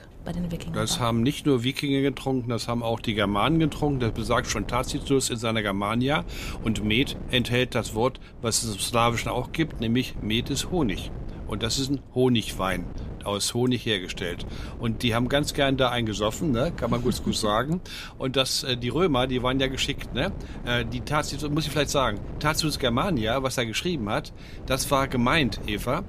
bei den Wikingern war. Das haben nicht nur Wikinger getrunken, das haben auch die Germanen getrunken, das besagt schon Tacitus in seiner Germania, und Met enthält das Wort, was es im Slawischen auch gibt, nämlich Met ist Honig. Und das ist ein Honigwein. Aus Honig hergestellt und die haben ganz gern da eingesoffen, ne? kann man gut sagen. und dass die Römer, die waren ja geschickt, ne? Die Tazus, muss ich vielleicht sagen. Tatius Germania, was er geschrieben hat, das war gemeint, Eva.